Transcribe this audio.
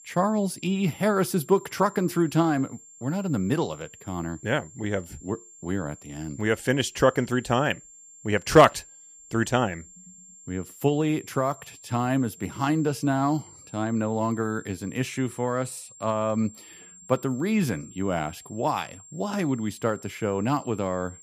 Charles E Harris's book Truckin' Through Time. We're not in the middle of it, Connor. Yeah, we have We are we're at the end. We have finished trucking Through Time. We have trucked through time. We have fully trucked. Time is behind us now. Time no longer is an issue for us. Um but the reason you ask, why? Why would we start the show not with our